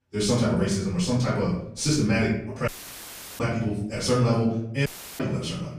there's some type of racism or some type of systematic oppression black people at a certain level and white people at a certain level.